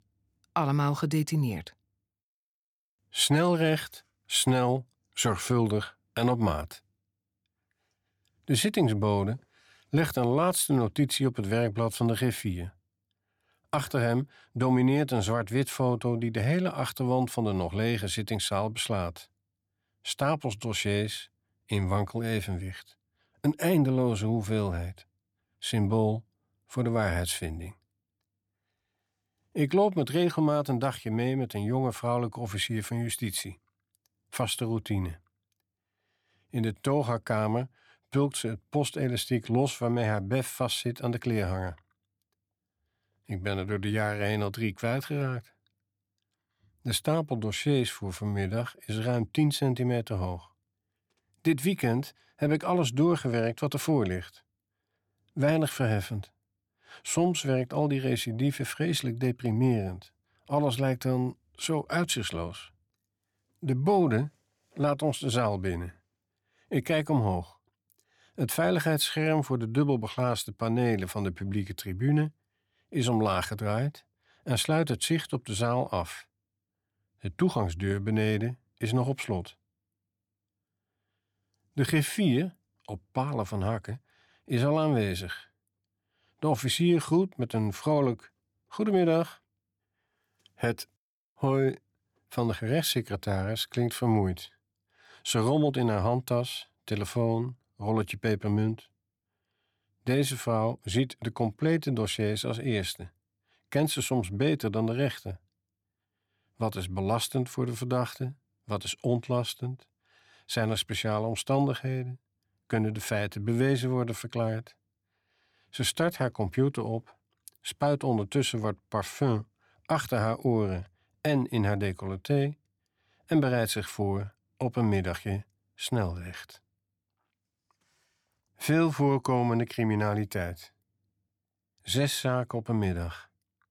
allemaal gedetineerd. Snelrecht. Snel, zorgvuldig en op maat. De zittingsbode legt een laatste notitie op het werkblad van de griffier. Achter hem domineert een zwart-wit foto die de hele achterwand van de nog lege zittingszaal beslaat. Stapels dossiers in wankel-evenwicht. Een eindeloze hoeveelheid. Symbool voor de waarheidsvinding. Ik loop met regelmaat een dagje mee met een jonge vrouwelijke officier van justitie. Vaste routine. In de toga-kamer pult ze het postelastiek los waarmee haar bef vastzit aan de kleerhangen. Ik ben er door de jaren heen al drie kwijtgeraakt. De stapel dossiers voor vanmiddag is ruim 10 centimeter hoog. Dit weekend heb ik alles doorgewerkt wat er voor ligt. Weinig verheffend. Soms werkt al die recidive vreselijk deprimerend. Alles lijkt dan zo uitzichtloos. De bode laat ons de zaal binnen. Ik kijk omhoog. Het veiligheidsscherm voor de dubbelbeglaasde panelen van de publieke tribune is omlaag gedraaid en sluit het zicht op de zaal af. De toegangsdeur beneden is nog op slot. De g op palen van hakken, is al aanwezig. De officier groet met een vrolijk: goedemiddag. Het hoi. Van de gerechtssecretaris klinkt vermoeid. Ze rommelt in haar handtas, telefoon, rolletje pepermunt. Deze vrouw ziet de complete dossiers als eerste, kent ze soms beter dan de rechter. Wat is belastend voor de verdachte? Wat is ontlastend? Zijn er speciale omstandigheden? Kunnen de feiten bewezen worden verklaard? Ze start haar computer op, spuit ondertussen wat parfum achter haar oren. En in haar decolleté en bereidt zich voor op een middagje snelrecht. Veel voorkomende criminaliteit. Zes zaken op een middag: